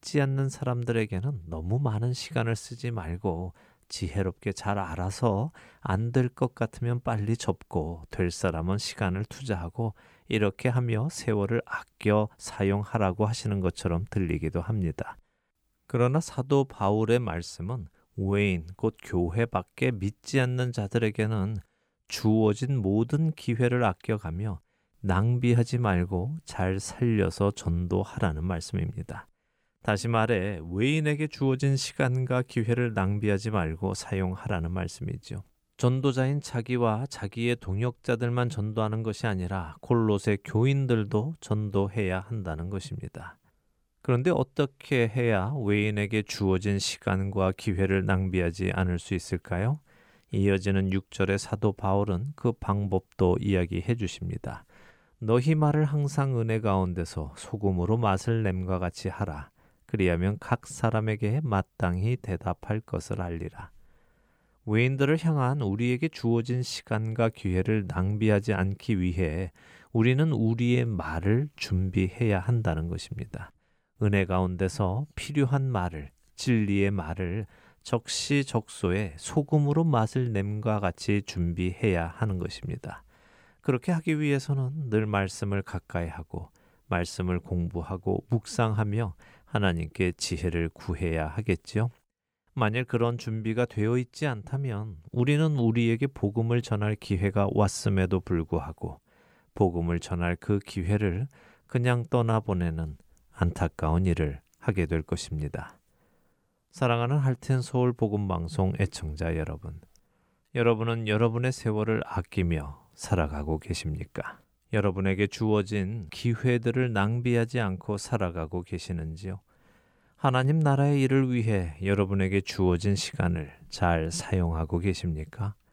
않는 사람들에게는 너무 많은 시간을 쓰지 말고 지혜롭게 잘 알아서 안될것 같으면 빨리 접고, 될 사람은 시간을 투자하고, 이렇게 하며 세월을 아껴 사용하라고 하시는 것처럼 들리기도 합니다. 그러나 사도 바울의 말씀은 외인, 곧 교회밖에 믿지 않는 자들에게는 주어진 모든 기회를 아껴가며 낭비하지 말고 잘 살려서 전도하라는 말씀입니다. 다시 말해 외인에게 주어진 시간과 기회를 낭비하지 말고 사용하라는 말씀이죠. 전도자인 자기와 자기의 동역자들만 전도하는 것이 아니라 골롯의 교인들도 전도해야 한다는 것입니다. 그런데 어떻게 해야 외인에게 주어진 시간과 기회를 낭비하지 않을 수 있을까요? 이어지는 6절의 사도 바울은 그 방법도 이야기해 주십니다. 너희 말을 항상 은혜 가운데서 소금으로 맛을 냄과 같이 하라. 그리하면 각 사람에게 마땅히 대답할 것을 알리라. 외인들을 향한 우리에게 주어진 시간과 기회를 낭비하지 않기 위해 우리는 우리의 말을 준비해야 한다는 것입니다. 은혜 가운데서 필요한 말을 진리의 말을 적시 적소에 소금으로 맛을 냄과 같이 준비해야 하는 것입니다. 그렇게 하기 위해서는 늘 말씀을 가까이하고 말씀을 공부하고 묵상하며 하나님께 지혜를 구해야 하겠지요. 만일 그런 준비가 되어 있지 않다면, 우리는 우리에게 복음을 전할 기회가 왔음에도 불구하고 복음을 전할 그 기회를 그냥 떠나 보내는 안타까운 일을 하게 될 것입니다. 사랑하는 할튼 서울 복음방송 애청자 여러분, 여러분은 여러분의 세월을 아끼며 살아가고 계십니까? 여러분에게 주어진 기회들을 낭비하지 않고 살아가고 계시는지요? 하나님 나라의 일을 위해 여러분에게 주어진 시간을 잘 사용하고 계십니까?